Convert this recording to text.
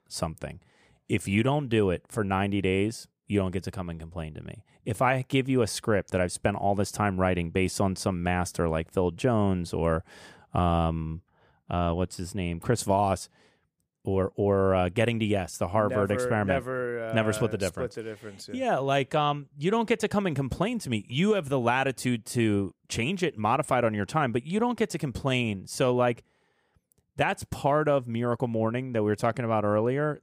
something. If you don't do it for 90 days. You don't get to come and complain to me. If I give you a script that I've spent all this time writing based on some master like Phil Jones or, um, uh, what's his name, Chris Voss, or or uh, getting to yes, the Harvard never, experiment, never, uh, never split the difference. Split the difference yeah. yeah, like um, you don't get to come and complain to me. You have the latitude to change it, modify it on your time, but you don't get to complain. So, like, that's part of Miracle Morning that we were talking about earlier.